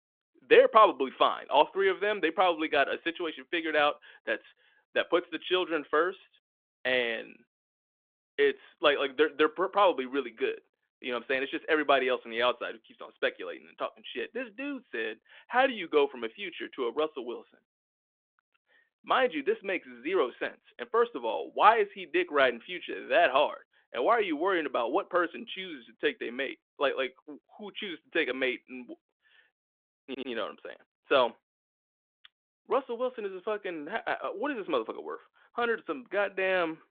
they're probably fine. All three of them. They probably got a situation figured out that's that puts the children first and it's like like they they're probably really good you know what i'm saying it's just everybody else on the outside who keeps on speculating and talking shit this dude said how do you go from a future to a russell wilson mind you this makes zero sense and first of all why is he dick riding future that hard and why are you worrying about what person chooses to take their mate like like who chooses to take a mate and you know what i'm saying so russell wilson is a fucking what is this motherfucker worth 100 some goddamn